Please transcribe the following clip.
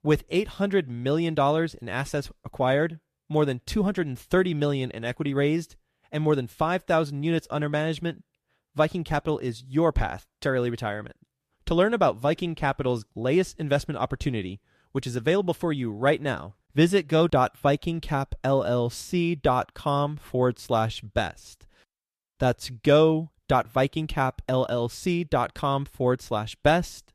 With $800 million in assets acquired, more than $230 million in equity raised, and more than 5,000 units under management, Viking Capital is your path to early retirement. To learn about Viking Capital's latest investment opportunity, which is available for you right now, visit go.vikingcapllc.com forward slash best. That's go.vikingcapllc.com forward slash best